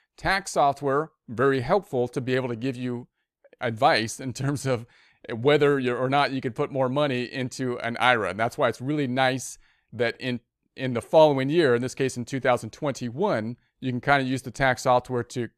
tax software very helpful to be able to give you advice in terms of whether you're, or not you could put more money into an ira and that's why it's really nice that in in the following year in this case in 2021 you can kind of use the tax software to